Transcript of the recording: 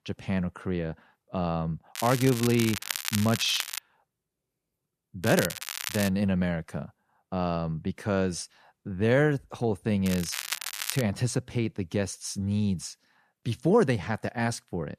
Japan or Korea, um, arguably much better than in America um, because their whole thing is to anticipate the guests' needs before they have to ask for